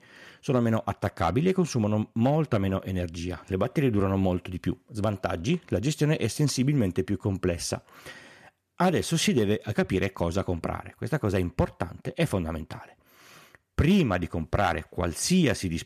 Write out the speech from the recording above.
sono meno attaccabili e consumano molta meno energia. Le batterie durano molto di più. Svantaggi: la gestione è sensibilmente più complessa. Adesso si deve capire cosa comprare. Questa cosa è importante e fondamentale. Prima di comprare qualsiasi